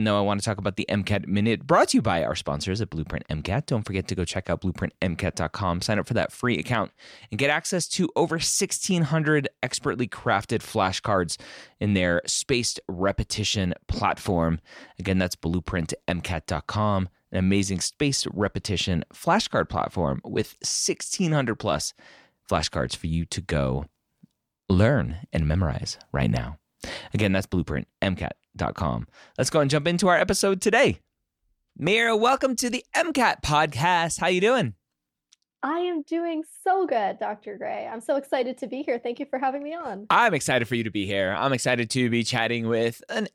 though, I want to talk about the MCAT minute brought to you by our sponsors at Blueprint MCAT. Don't forget to go check out BlueprintMCAT.com, sign up for that free account, and get access to over 1,600 expertly crafted flashcards in their spaced repetition platform. Again, that's BlueprintMCAT.com, an amazing spaced repetition flashcard platform with 1,600 plus flashcards for you to go learn and memorize right now again that's blueprintmcat.com let's go and jump into our episode today mira welcome to the mcat podcast how you doing I am doing so good, Dr. Gray. I'm so excited to be here. Thank you for having me on. I'm excited for you to be here. I'm excited to be chatting with an